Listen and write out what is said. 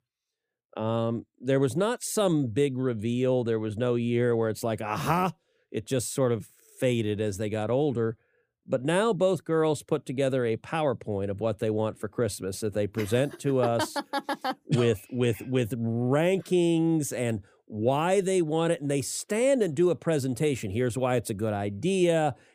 there was not some big reveal. There was no year where it's like aha. It just sort of faded as they got older. But now both girls put together a PowerPoint of what they want for Christmas that they present to us with with with rankings and why they want it, and they stand and do a presentation. Here's why it's a good idea.